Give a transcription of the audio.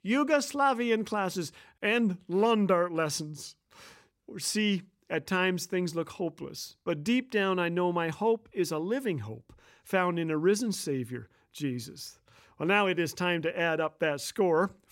yugoslavian classes and lundart lessons. or see at times things look hopeless but deep down i know my hope is a living hope found in a risen savior jesus well now it is time to add up that score